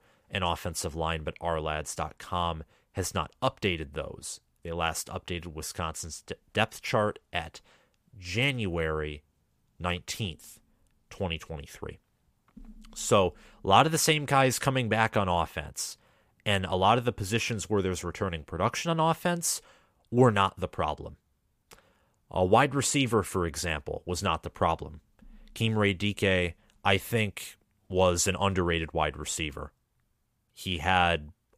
an offensive line, but rlads.com has not updated those. They last updated Wisconsin's depth chart at January 19th, 2023. So a lot of the same guys coming back on offense, and a lot of the positions where there's returning production on offense were not the problem. A wide receiver, for example, was not the problem. Keem Ray DK, I think, was an underrated wide receiver. He had